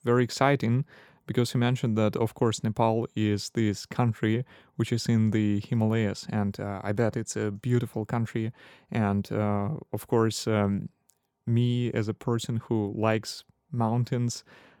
very exciting because you mentioned that, of course, Nepal is this country which is in the Himalayas. And uh, I bet it's a beautiful country. And uh, of course, um, me as a person who likes mountains,